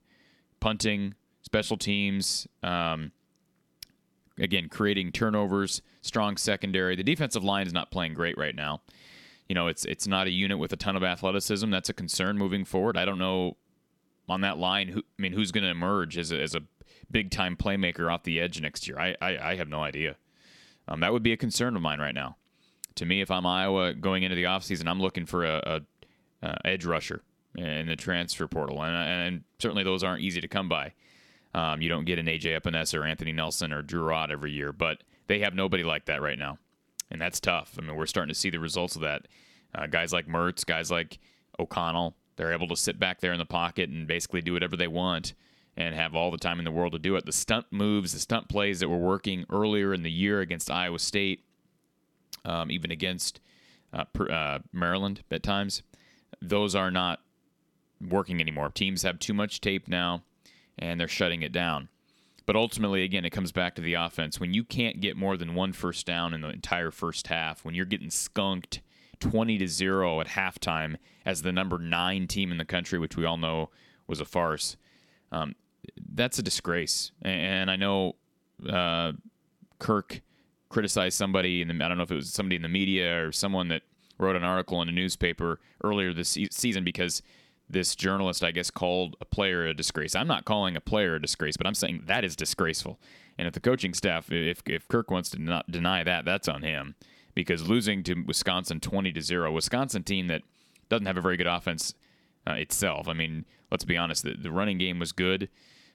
punting special teams um, again creating turnovers strong secondary the defensive line is not playing great right now you know it's it's not a unit with a ton of athleticism that's a concern moving forward i don't know on that line who i mean who's going to emerge as a, as a big time playmaker off the edge next year i, I, I have no idea um, that would be a concern of mine right now to me if i'm iowa going into the offseason, i'm looking for a, a, a edge rusher in the transfer portal. And, and certainly those aren't easy to come by. Um, you don't get an AJ S or Anthony Nelson or Drew Rodd every year, but they have nobody like that right now. And that's tough. I mean, we're starting to see the results of that. Uh, guys like Mertz, guys like O'Connell, they're able to sit back there in the pocket and basically do whatever they want and have all the time in the world to do it. The stunt moves, the stunt plays that were working earlier in the year against Iowa State, um, even against uh, uh, Maryland at times, those are not working anymore. teams have too much tape now and they're shutting it down. but ultimately, again, it comes back to the offense. when you can't get more than one first down in the entire first half when you're getting skunked 20 to 0 at halftime as the number nine team in the country, which we all know was a farce, um, that's a disgrace. and i know uh, kirk criticized somebody, and i don't know if it was somebody in the media or someone that wrote an article in a newspaper earlier this season, because this journalist I guess called a player a disgrace I'm not calling a player a disgrace but I'm saying that is disgraceful and if the coaching staff if, if Kirk wants to not deny that that's on him because losing to Wisconsin 20 to 0 Wisconsin team that doesn't have a very good offense uh, itself I mean let's be honest the, the running game was good